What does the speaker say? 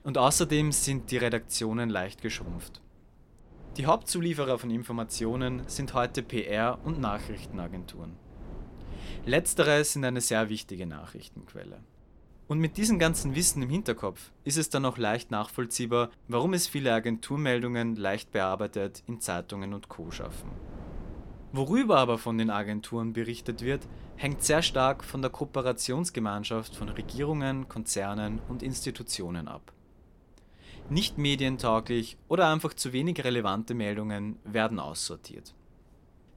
Und außerdem sind die Redaktionen leicht geschrumpft. Die Hauptzulieferer von Informationen sind heute PR und Nachrichtenagenturen. Letztere sind eine sehr wichtige Nachrichtenquelle. Und mit diesem ganzen Wissen im Hinterkopf ist es dann auch leicht nachvollziehbar, warum es viele Agenturmeldungen leicht bearbeitet in Zeitungen und Co-Schaffen. Worüber aber von den Agenturen berichtet wird, hängt sehr stark von der Kooperationsgemeinschaft von Regierungen, Konzernen und Institutionen ab. Nicht medientauglich oder einfach zu wenig relevante Meldungen werden aussortiert.